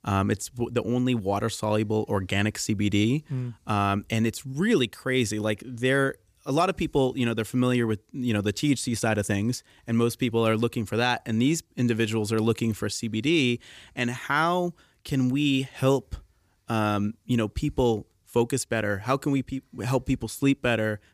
um, it's w- the only water-soluble organic CBD, mm. um, and it's really crazy. Like there, a lot of people, you know, they're familiar with you know the THC side of things, and most people are looking for that. And these individuals are looking for CBD. And how can we help? Um, you know, people focus better. How can we pe- help people sleep better?